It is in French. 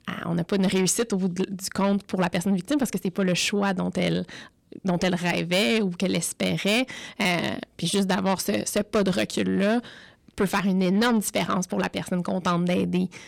à on n'a pas une réussite au bout de, du compte pour la personne victime parce que c'est pas le choix dont elle dont elle rêvait ou qu'elle espérait, euh, puis juste d'avoir ce, ce pas de recul-là, peut faire une énorme différence pour la personne qu'on tente d'aider. Euh,